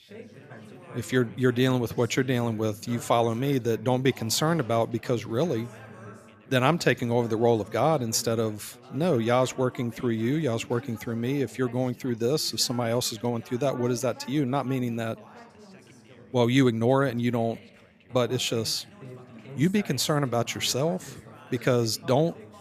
If you're you're dealing with what you're dealing with, you follow me, that don't be concerned about because really then I'm taking over the role of God instead of no, Yah's working through you, Yah's working through me. If you're going through this, if somebody else is going through that, what is that to you? Not meaning that, well, you ignore it and you don't, but it's just you be concerned about yourself because don't